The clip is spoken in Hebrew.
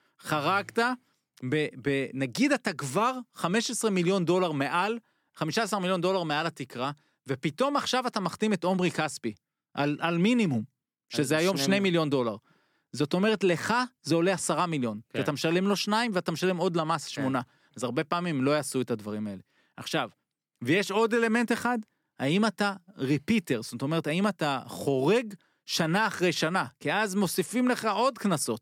ב, ב, נגיד אתה כבר 15 מיליון דולר מעל 15 מיליון דולר מעל התקרה ופתאום עכשיו אתה מחתים את עומרי כספי על, על מינימום שזה היום 2 שני... מיליון דולר. זאת אומרת לך זה עולה 10 מיליון כי כן. כן. אתה משלם לו 2 ואתה משלם עוד למס כן. שמונה אז הרבה פעמים לא יעשו את הדברים האלה עכשיו ויש עוד אלמנט אחד האם אתה ריפיטר זאת אומרת האם אתה חורג שנה אחרי שנה כי אז מוסיפים לך עוד